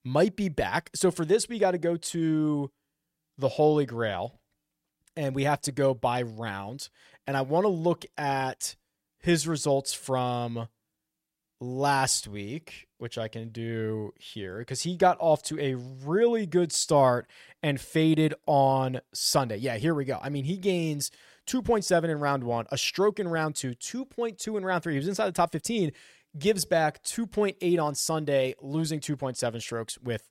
might be back. So for this, we got to go to the Holy Grail. And we have to go by round. And I want to look at his results from last week, which I can do here because he got off to a really good start and faded on Sunday. Yeah, here we go. I mean, he gains 2.7 in round one, a stroke in round two, 2.2 in round three. He was inside the top 15, gives back 2.8 on Sunday, losing 2.7 strokes with